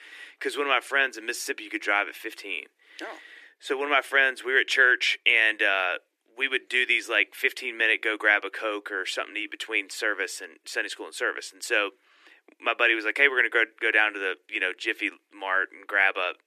one of my friends in mississippi you could drive at 15 Oh. so one of my friends we were at church and uh, we would do these like 15 minute go grab a coke or something to eat between service and sunday school and service and so my buddy was like hey we're going to go down to the you know jiffy mart and grab up